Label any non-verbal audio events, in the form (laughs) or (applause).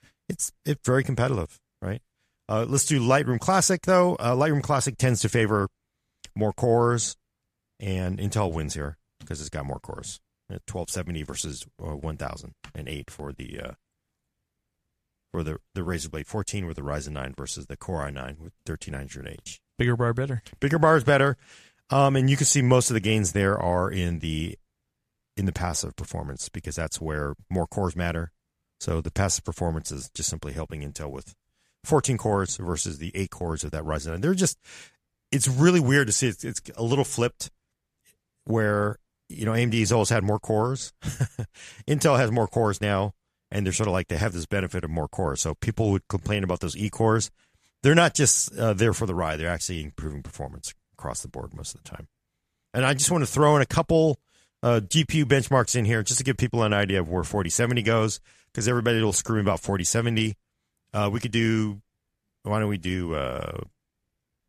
It's it's very competitive, right? Uh, let's do Lightroom Classic though. Uh, Lightroom Classic tends to favor more cores, and Intel wins here because it's got more cores. You know, Twelve seventy versus uh, one thousand and eight for the. Uh, or the the Razor Blade 14 with the Ryzen 9 versus the Core i9 with 13900H. Bigger bar, better. Bigger bar is better, um, and you can see most of the gains there are in the in the passive performance because that's where more cores matter. So the passive performance is just simply helping Intel with 14 cores versus the eight cores of that Ryzen. And they're just, it's really weird to see. It's, it's a little flipped, where you know AMD's always had more cores, (laughs) Intel has more cores now. And they're sort of like they have this benefit of more cores. So people would complain about those e-cores. They're not just uh, there for the ride, they're actually improving performance across the board most of the time. And I just want to throw in a couple uh, GPU benchmarks in here just to give people an idea of where 4070 goes, because everybody will scream about 4070. Uh, we could do why don't we do